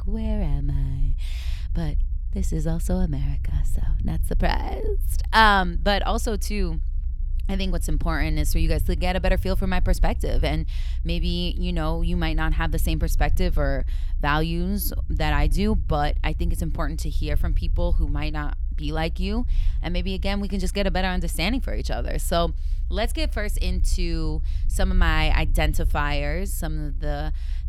where am I? But this is also America, so not surprised. Um, but also too, I think what's important is for you guys to get a better feel for my perspective, and maybe you know you might not have the same perspective or values that I do. But I think it's important to hear from people who might not. Be like you. And maybe again, we can just get a better understanding for each other. So let's get first into some of my identifiers, some of the